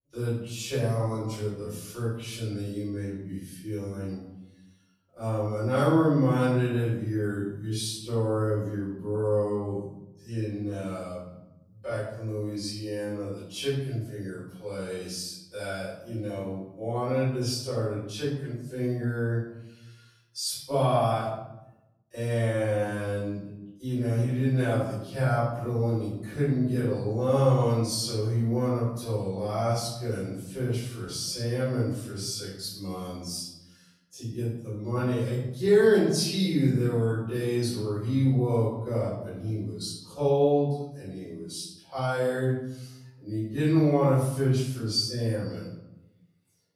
the challenge or the friction that you may be feeling, um, and i reminded of your your story of your bro in uh, back in Louisiana, the Chicken Finger Place that you know wanted to start a Chicken Finger spot, and you know he didn't have the capital and he couldn't get a loan, so he went up to Alaska and fished for salmon for six months to get the money. I guarantee you, there were days where he woke up and he was cold and he was tired and he didn't want to fish for salmon.